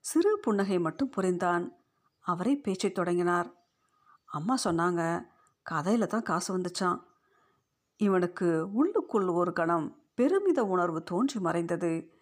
சிறு புன்னகை மட்டும் புரிந்தான் அவரே பேச்சை தொடங்கினார் அம்மா சொன்னாங்க தான் காசு வந்துச்சான் இவனுக்கு உள்ளுக்குள் ஒரு கணம் பெருமித உணர்வு தோன்றி மறைந்தது